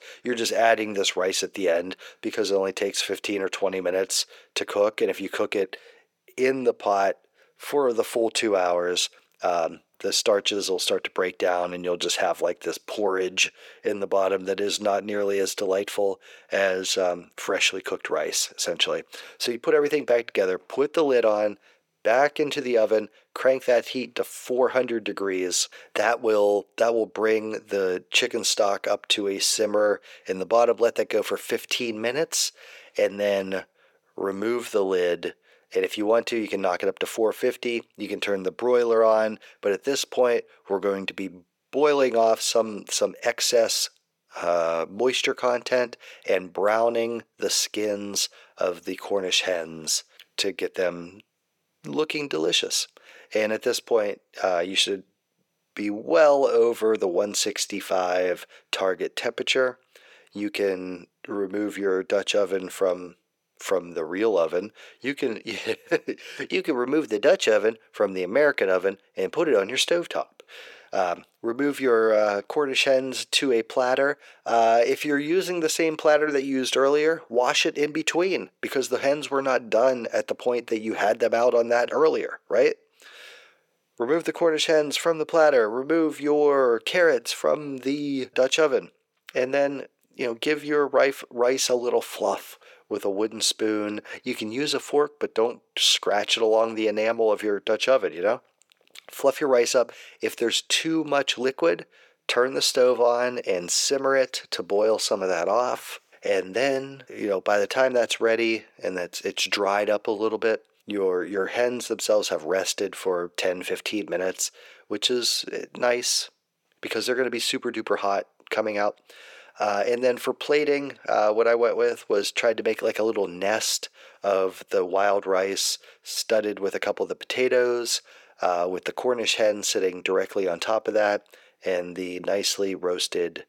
You're just adding this rice at the end because it only takes 15 or 20 minutes to cook. And if you cook it in the pot for the full two hours, um, the starches will start to break down and you'll just have like this porridge in the bottom that is not nearly as delightful as um, freshly cooked rice, essentially. So you put everything back together, put the lid on back into the oven crank that heat to 400 degrees that will that will bring the chicken stock up to a simmer in the bottom let that go for 15 minutes and then remove the lid and if you want to you can knock it up to 450 you can turn the broiler on but at this point we're going to be boiling off some some excess uh moisture content and browning the skins of the cornish hens to get them looking delicious and at this point uh, you should be well over the 165 target temperature you can remove your Dutch oven from from the real oven you can you can remove the Dutch oven from the American oven and put it on your stovetop um, remove your uh, Cornish hens to a platter. Uh, if you're using the same platter that you used earlier, wash it in between because the hens were not done at the point that you had them out on that earlier, right? Remove the Cornish hens from the platter. Remove your carrots from the Dutch oven. And then, you know, give your rife rice a little fluff with a wooden spoon. You can use a fork, but don't scratch it along the enamel of your Dutch oven, you know? fluff your rice up if there's too much liquid turn the stove on and simmer it to boil some of that off and then you know by the time that's ready and that's it's dried up a little bit your your hens themselves have rested for 10 15 minutes which is nice because they're going to be super duper hot coming out uh, and then for plating uh, what i went with was tried to make like a little nest of the wild rice studded with a couple of the potatoes uh, with the Cornish hen sitting directly on top of that, and the nicely roasted